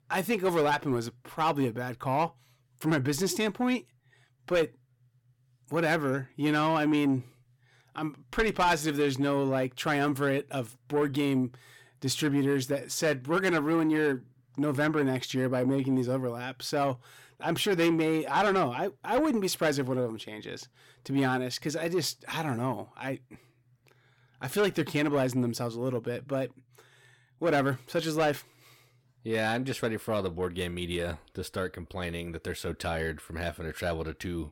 I think overlapping was probably a bad call from a business standpoint. But whatever, you know. I mean, I'm pretty positive there's no like triumvirate of board game distributors that said we're going to ruin your November next year by making these overlaps. So. I'm sure they may. I don't know. I, I wouldn't be surprised if one of them changes, to be honest, because I just, I don't know. I, I feel like they're cannibalizing themselves a little bit, but whatever. Such is life. Yeah, I'm just ready for all the board game media to start complaining that they're so tired from having to travel to two